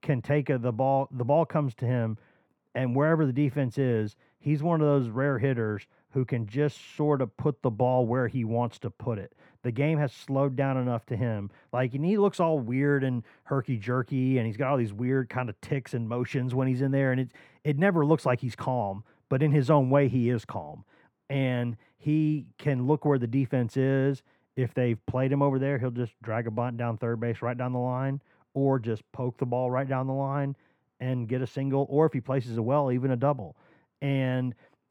can take a, the ball. The ball comes to him, and wherever the defense is, he's one of those rare hitters. Who can just sort of put the ball where he wants to put it? The game has slowed down enough to him. Like, and he looks all weird and herky jerky, and he's got all these weird kind of ticks and motions when he's in there. And it's it never looks like he's calm, but in his own way, he is calm. And he can look where the defense is. If they've played him over there, he'll just drag a bunt down third base right down the line, or just poke the ball right down the line and get a single, or if he places it well, even a double. And